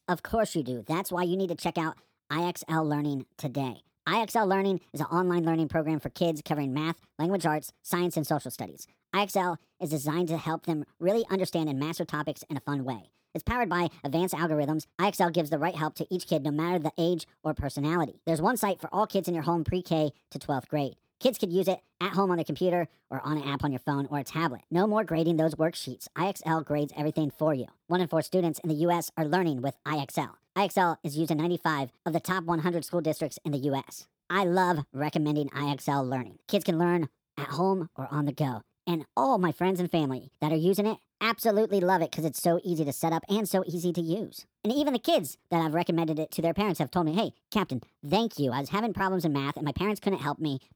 Of course, you do. That's why you need to check out IXL Learning today. IXL Learning is an online learning program for kids covering math, language arts, science, and social studies. IXL is designed to help them really understand and master topics in a fun way. It's powered by advanced algorithms. IXL gives the right help to each kid no matter the age or personality there's one site for all kids in your home pre-k to 12th grade kids could use it at home on their computer or on an app on your phone or a tablet no more grading those worksheets ixl grades everything for you one in four students in the u.s are learning with ixl ixl is used in 95 of the top 100 school districts in the u.s i love recommending ixl learning kids can learn at home or on the go. And all my friends and family that are using it absolutely love it because it's so easy to set up and so easy to use. And even the kids that I've recommended it to their parents have told me hey, Captain, thank you. I was having problems in math and my parents couldn't help me,